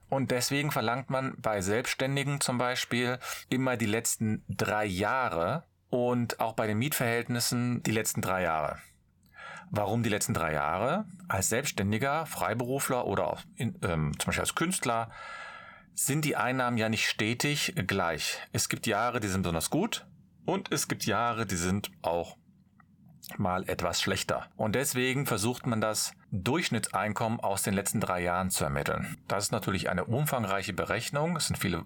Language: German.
und deswegen verlangt man bei Selbstständigen zum Beispiel immer die letzten drei Jahre und auch bei den Mietverhältnissen die letzten drei Jahre. Warum die letzten drei Jahre? Als Selbstständiger, Freiberufler oder auch in, äh, zum Beispiel als Künstler sind die Einnahmen ja nicht stetig gleich. Es gibt Jahre, die sind besonders gut und es gibt Jahre, die sind auch mal etwas schlechter. Und deswegen versucht man das. Durchschnittseinkommen aus den letzten drei Jahren zu ermitteln. Das ist natürlich eine umfangreiche Berechnung. Es sind viele